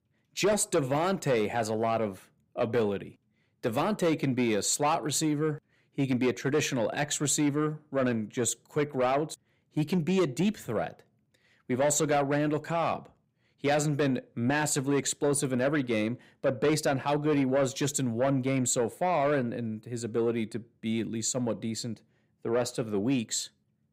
just devonte has a lot of ability devonte can be a slot receiver he can be a traditional x receiver running just quick routes he can be a deep threat we've also got randall cobb he hasn't been massively explosive in every game but based on how good he was just in one game so far and, and his ability to be at least somewhat decent the rest of the weeks